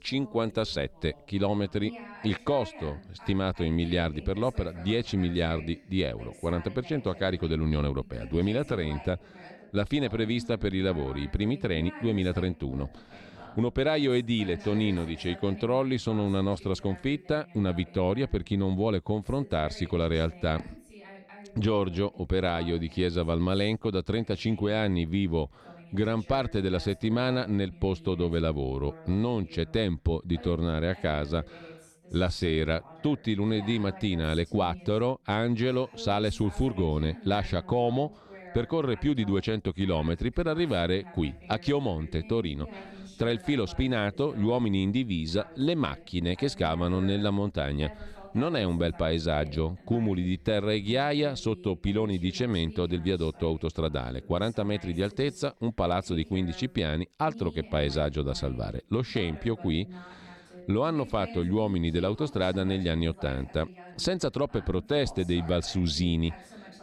57 chilometri, il costo stimato in miliardi per l'opera 10 miliardi di euro, 40% a carico dell'Unione Europea, 2030, la fine prevista per i lavori, i primi treni 2031. Un operaio edile, Tonino, dice i controlli sono una nostra sconfitta, una vittoria per chi non vuole confrontarsi con la realtà. Giorgio, operaio di Chiesa Valmalenco, da 35 anni vivo gran parte della settimana nel posto dove lavoro. Non c'è tempo di tornare a casa. La sera, tutti i lunedì mattina alle 4, Angelo sale sul furgone, lascia Como, percorre più di 200 km per arrivare qui, a Chiomonte, Torino. Tra il filo spinato, gli uomini in divisa, le macchine che scavano nella montagna, non è un bel paesaggio, cumuli di terra e ghiaia sotto piloni di cemento del viadotto autostradale, 40 metri di altezza, un palazzo di 15 piani, altro che paesaggio da salvare. Lo scempio qui lo hanno fatto gli uomini dell'autostrada negli anni 80, senza troppe proteste dei Valsusini.